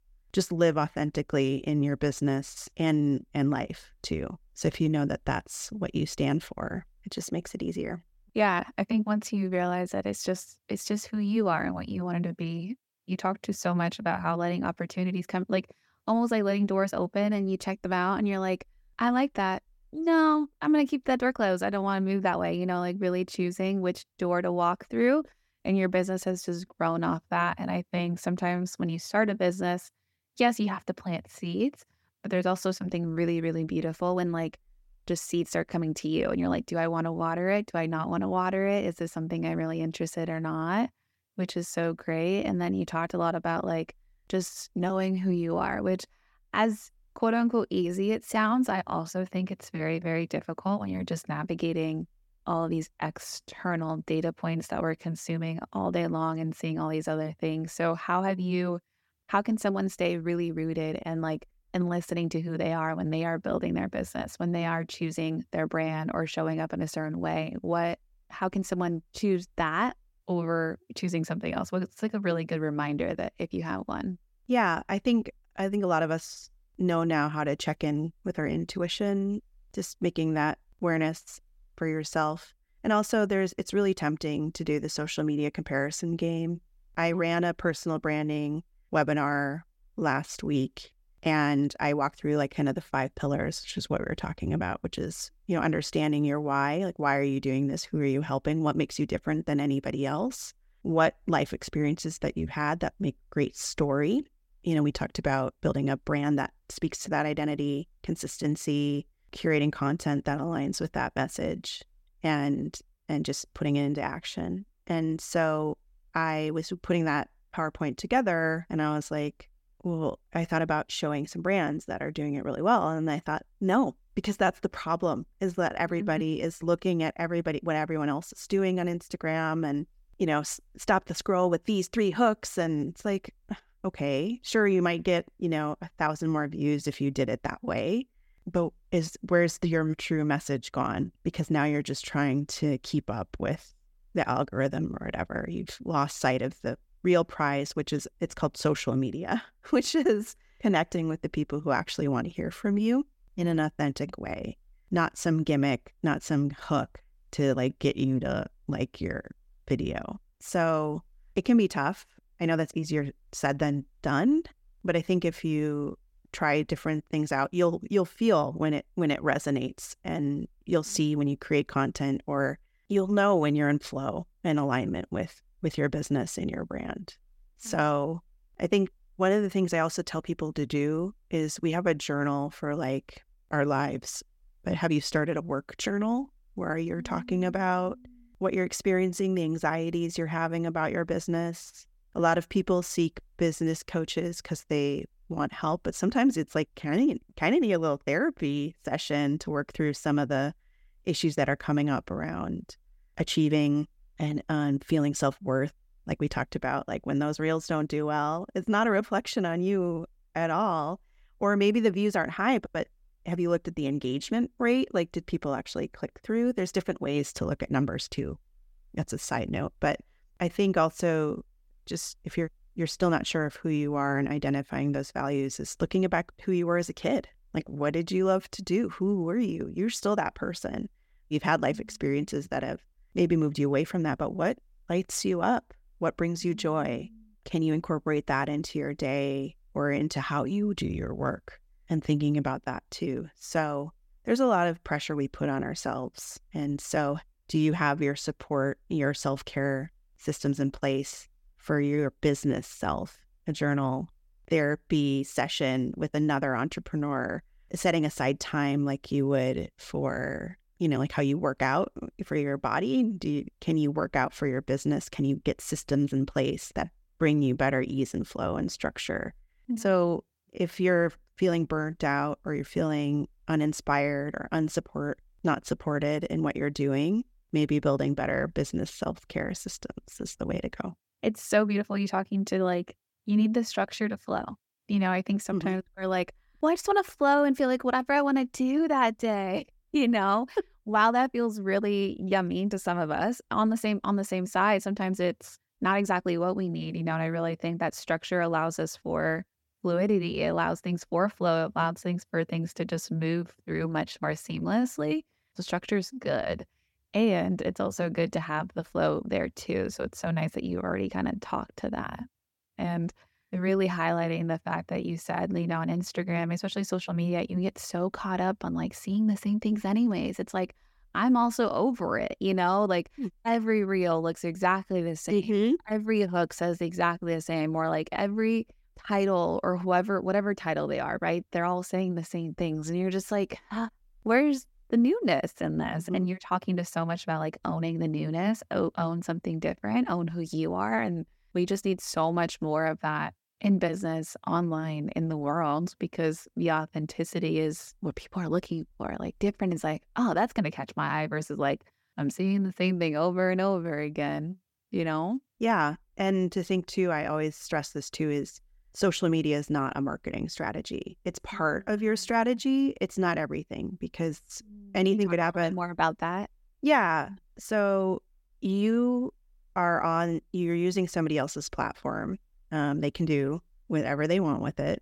just live authentically in your business and and life too so if you know that that's what you stand for it just makes it easier yeah i think once you realize that it's just it's just who you are and what you wanted to be you talk to so much about how letting opportunities come like almost like letting doors open and you check them out and you're like i like that no i'm gonna keep that door closed i don't want to move that way you know like really choosing which door to walk through and your business has just grown off that and i think sometimes when you start a business yes you have to plant seeds but there's also something really, really beautiful when like just seeds start coming to you and you're like, do I want to water it? Do I not want to water it? Is this something I'm really interested or not? Which is so great. And then you talked a lot about like just knowing who you are, which as quote unquote easy it sounds, I also think it's very, very difficult when you're just navigating all of these external data points that we're consuming all day long and seeing all these other things. So how have you, how can someone stay really rooted and like and listening to who they are when they are building their business when they are choosing their brand or showing up in a certain way what how can someone choose that over choosing something else well, it's like a really good reminder that if you have one yeah i think i think a lot of us know now how to check in with our intuition just making that awareness for yourself and also there's it's really tempting to do the social media comparison game i ran a personal branding webinar last week and i walked through like kind of the five pillars which is what we were talking about which is you know understanding your why like why are you doing this who are you helping what makes you different than anybody else what life experiences that you had that make great story you know we talked about building a brand that speaks to that identity consistency curating content that aligns with that message and and just putting it into action and so i was putting that powerpoint together and i was like well, I thought about showing some brands that are doing it really well and I thought, no, because that's the problem is that everybody mm-hmm. is looking at everybody what everyone else is doing on Instagram and, you know, s- stop the scroll with these three hooks and it's like, okay, sure you might get, you know, a thousand more views if you did it that way, but is where's the, your true message gone? Because now you're just trying to keep up with the algorithm or whatever. You've lost sight of the real prize which is it's called social media which is connecting with the people who actually want to hear from you in an authentic way not some gimmick not some hook to like get you to like your video so it can be tough i know that's easier said than done but i think if you try different things out you'll you'll feel when it when it resonates and you'll see when you create content or you'll know when you're in flow and alignment with with your business and your brand. So, I think one of the things I also tell people to do is we have a journal for like our lives. But have you started a work journal where you're talking about what you're experiencing, the anxieties you're having about your business? A lot of people seek business coaches because they want help, but sometimes it's like kind of need a little therapy session to work through some of the issues that are coming up around achieving and on um, feeling self-worth like we talked about like when those reels don't do well it's not a reflection on you at all or maybe the views aren't high but, but have you looked at the engagement rate like did people actually click through there's different ways to look at numbers too that's a side note but i think also just if you're you're still not sure of who you are and identifying those values is looking back at who you were as a kid like what did you love to do who were you you're still that person you've had life experiences that have Maybe moved you away from that, but what lights you up? What brings you joy? Can you incorporate that into your day or into how you do your work and thinking about that too? So there's a lot of pressure we put on ourselves. And so do you have your support, your self care systems in place for your business self? A journal therapy session with another entrepreneur, setting aside time like you would for you know, like how you work out for your body. Do you, can you work out for your business? Can you get systems in place that bring you better ease and flow and structure? Mm-hmm. So if you're feeling burnt out or you're feeling uninspired or unsupport, not supported in what you're doing, maybe building better business self-care systems is the way to go. It's so beautiful. You talking to like, you need the structure to flow. You know, I think sometimes mm-hmm. we're like, well, I just want to flow and feel like whatever I want to do that day you know while that feels really yummy to some of us on the same on the same side sometimes it's not exactly what we need you know and i really think that structure allows us for fluidity it allows things for flow allows things for things to just move through much more seamlessly so structure is good and it's also good to have the flow there too so it's so nice that you already kind of talked to that and Really highlighting the fact that you said, you know, on Instagram, especially social media, you get so caught up on like seeing the same things anyways. It's like, I'm also over it, you know? Like every reel looks exactly the same. Mm-hmm. Every hook says exactly the same, or like every title or whoever, whatever title they are, right? They're all saying the same things. And you're just like, ah, where's the newness in this? And you're talking to so much about like owning the newness, own something different, own who you are. And we just need so much more of that in business online in the world because the authenticity is what people are looking for like different is like oh that's going to catch my eye versus like i'm seeing the same thing over and over again you know yeah and to think too i always stress this too is social media is not a marketing strategy it's part of your strategy it's not everything because anything Can talk could happen more about that yeah so you are on you're using somebody else's platform um, they can do whatever they want with it.